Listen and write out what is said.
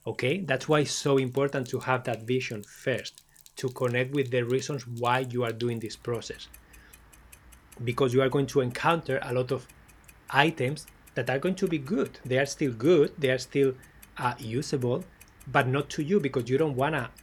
Okay, that's why it's so important to have that vision first, to connect with the reasons why you are doing this process. Because you are going to encounter a lot of items that are going to be good. They are still good, they are still uh, usable, but not to you because you don't want to